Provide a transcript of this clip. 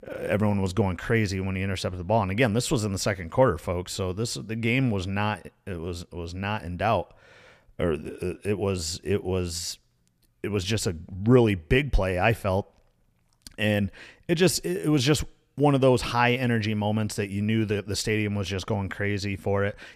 uh, everyone was going crazy when he intercepted the ball and again this was in the second quarter folks so this the game was not it was it was not in doubt or it was it was it was just a really big play i felt and it just it was just one of those high energy moments that you knew that the stadium was just going crazy for it.